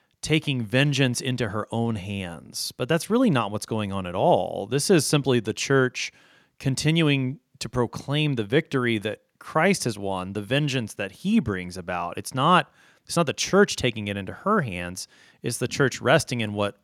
taking vengeance into her own hands. But that's really not what's going on at all. This is simply the church continuing to proclaim the victory that Christ has won, the vengeance that he brings about. It's not it's not the church taking it into her hands, it's the church resting in what